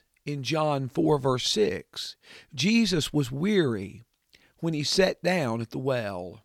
in john 4 verse 6 jesus was weary when he sat down at the well